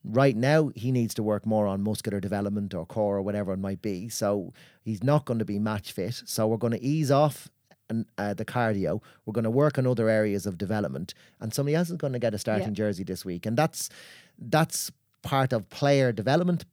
right now he needs to work more on muscular development or core or whatever it might be. So he's not going to be match fit. So we're going to ease off and uh, the cardio we're going to work on other areas of development and somebody else is going to get a start in yeah. jersey this week and that's that's part of player development